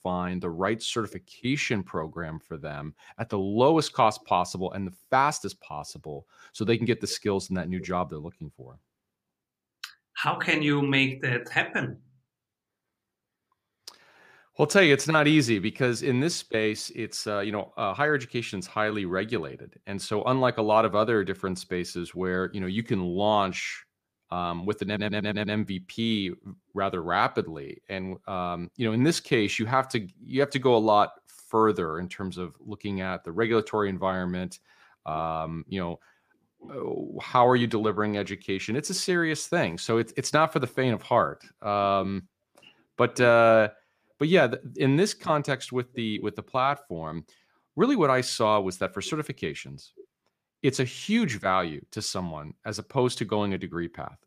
find the right certification program for them at the lowest cost possible and the fastest possible so they can get the skills in that new job they're looking for how can you make that happen I'll tell you it's not easy because in this space it's uh, you know uh, higher education is highly regulated and so unlike a lot of other different spaces where you know you can launch um, with an mvp rather rapidly and um, you know in this case you have to you have to go a lot further in terms of looking at the regulatory environment um you know how are you delivering education it's a serious thing so it, it's not for the faint of heart um but uh but, yeah, in this context with the with the platform, really, what I saw was that for certifications, it's a huge value to someone as opposed to going a degree path.